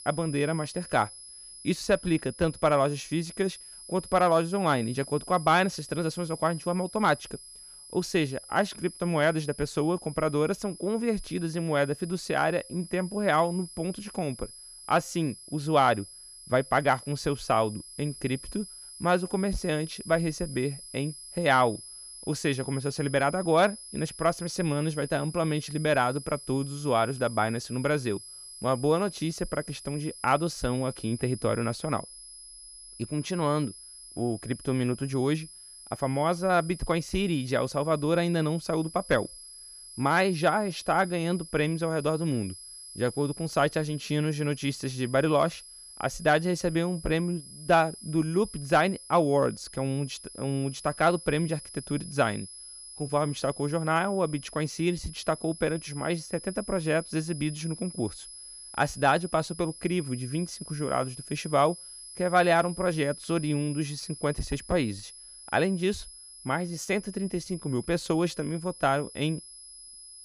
a bandeira Mastercard. Isso se aplica tanto para lojas físicas quanto para lojas online. De acordo com a Binance, as transações ocorrem de forma automática. Ou seja, as criptomoedas da pessoa compradora são convertidas em moeda fiduciária em tempo real no ponto de compra. Assim, o usuário Vai pagar com seu saldo em cripto, mas o comerciante vai receber em real. Ou seja, começou a ser liberado agora e nas próximas semanas vai estar amplamente liberado para todos os usuários da Binance no Brasil. Uma boa notícia para a questão de adoção aqui em território nacional. E continuando, o Cripto Minuto de hoje, a famosa Bitcoin City de El Salvador ainda não saiu do papel, mas já está ganhando prêmios ao redor do mundo. De acordo com o um site argentino de notícias de Bariloche. A cidade recebeu um prêmio da, do Loop Design Awards, que é um, um destacado prêmio de arquitetura e design. Conforme destacou o jornal, a Bitcoin City si, se destacou perante os mais de 70 projetos exibidos no concurso. A cidade passou pelo crivo de 25 jurados do festival, que avaliaram projetos oriundos de 56 países. Além disso, mais de 135 mil pessoas também votaram em,